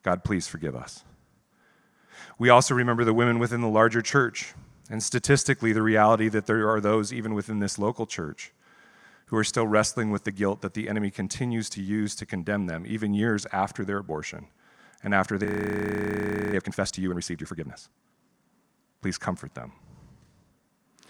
God, please forgive us. We also remember the women within the larger church, and statistically, the reality that there are those even within this local church who are still wrestling with the guilt that the enemy continues to use to condemn them, even years after their abortion and after they have confessed to you and received your forgiveness. Please comfort them.